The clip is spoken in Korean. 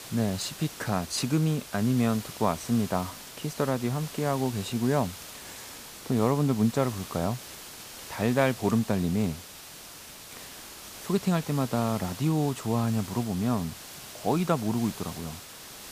네 시피카 지금이 아니면 듣고 왔습니다. 키스터 라디오 함께하고 계시고요. 또 여러분들 문자를 볼까요? 달달 보름달 님이 소개팅 할 때마다 라디오 좋아하냐 물어보면 거의 다 모르고 있더라고요.